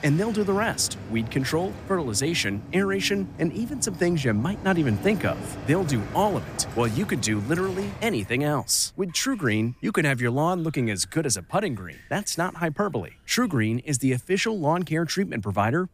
and they'll do the rest weed control fertilization aeration and even some things you might not even think of they'll do all of it while well, you can do literally anything else with truegreen you can have your lawn looking as good as a putting green that's not hyperbole True Green is the official lawn care treatment provider